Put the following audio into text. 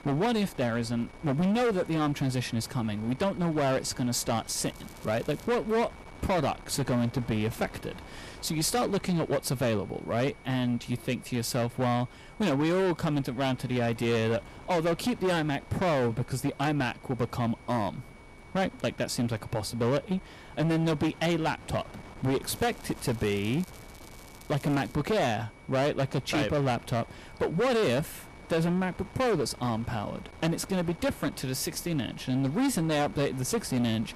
well what if there isn't well we know that the arm transition is coming. We don't know where it's going to start sitting, right? Like what what products are going to be affected? So you start looking at what's available, right? And you think to yourself, well, you know, we all coming to, around to the idea that oh, they'll keep the iMac Pro because the iMac will become arm, right? Like that seems like a possibility. And then there'll be a laptop. We expect it to be like a MacBook Air, right? Like a cheaper right. laptop. But what if there's a MacBook Pro that's ARM powered and it's going to be different to the 16 inch? And the reason they updated the 16 inch